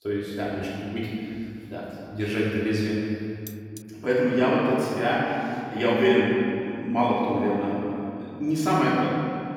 то есть да. чтобы быть да. держать это лезвие. Поэтому я вот от себя, я уверен, мало кто, наверное, не самое это.